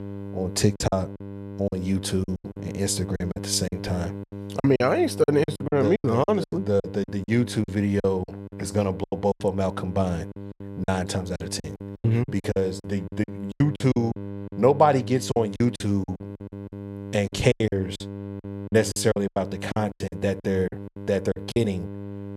On TikTok, on YouTube and Instagram at the same time. I mean, I ain't studying Instagram the, either, the, honestly. The the, the the YouTube video is gonna blow both of them out combined nine times out of ten. Mm-hmm. Because the the YouTube, nobody gets on YouTube and cares necessarily about the content that they're that they're getting